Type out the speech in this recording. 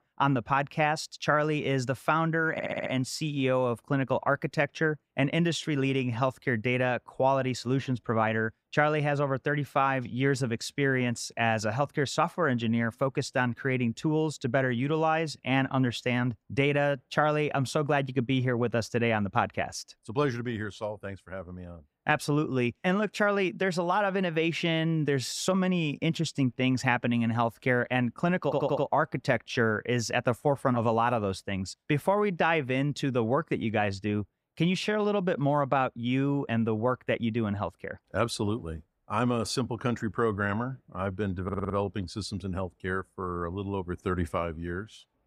on the podcast. Charlie is the founder and CEO of Clinical Architecture, an industry leading healthcare data quality solutions provider. Charlie has over 35 years of experience as a healthcare software engineer focused on creating tools to better utilize and understand data. Charlie, I'm so glad you could be here with us today on the podcast. It's a pleasure to be here, Saul. Thanks for having me on. Absolutely. And look, Charlie, there's a lot of innovation. There's so many interesting things happening in healthcare, and clinical architecture is at the forefront of a lot of those things. Before we dive into the work that you guys do, can you share a little bit more about you and the work that you do in healthcare? Absolutely. I'm a simple country programmer. I've been developing systems in healthcare for a little over 35 years.